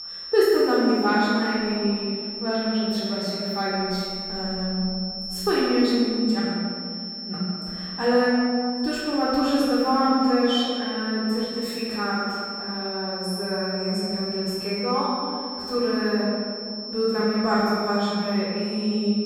bo jest to dla mnie ważne i uważam, że trzeba się chwalić e, swoimi osiągnięciami. No, ale tuż po maturze zdawałam też e, certyfikat e, z języka angielskiego, który był dla mnie bardzo ważny i